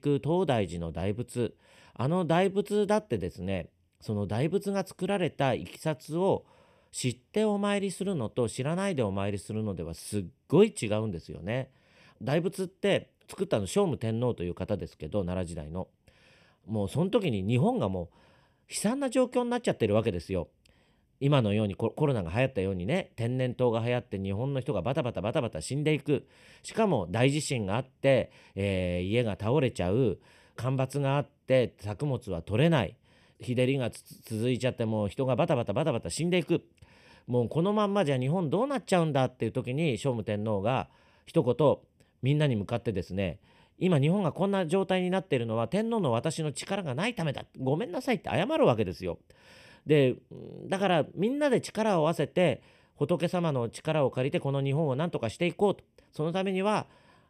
く東大寺の大仏あの大仏だってですねその大仏が作られた戦いを知ってお参りするのと知らないでお参りするのではすっごい違うんですよね大仏って作ったの聖武天皇という方ですけど奈良時代のもうその時に日本がもう悲惨なな状況にっっちゃってるわけですよ今のようにコロナが流行ったようにね天然痘が流行って日本の人がバタバタバタバタ死んでいくしかも大地震があって、えー、家が倒れちゃう干ばつがあって作物は取れない日照りがつ続いちゃっても人がバタ,バタバタバタバタ死んでいくもうこのまんまじゃ日本どうなっちゃうんだっていう時に聖武天皇が一言みんなに向かってですね今日本がこんな状態になっているのは天皇の私の力がないためだごめんなさいって謝るわけですよ。でだからみんなで力を合わせて仏様の力を借りてこの日本をなんとかしていこうとそのためには